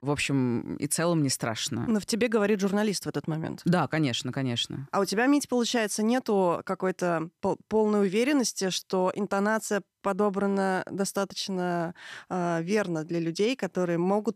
в общем, и в целом не страшно. Но в тебе говорит журналист в этот момент. Да, конечно, конечно. А у тебя, Мить, получается, нету какой-то полной уверенности, что интонация подобрана достаточно э, верно для людей, которые могут